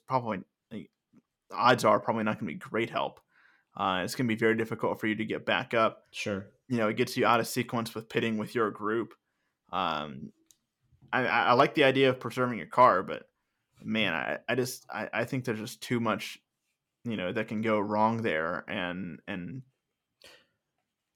probably, like, the odds are, probably not going to be great help. Uh, it's going to be very difficult for you to get back up sure you know it gets you out of sequence with pitting with your group um, I, I like the idea of preserving your car but man i, I just I, I think there's just too much you know that can go wrong there and and